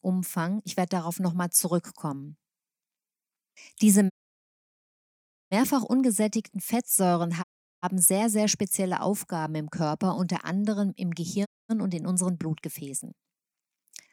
Umfang. Ich werde darauf nochmal zurückkommen. Diese mehrfach ungesättigten Fettsäuren haben sehr, sehr spezielle Aufgaben im Körper, unter anderem im Gehirn und in unseren Blutgefäßen.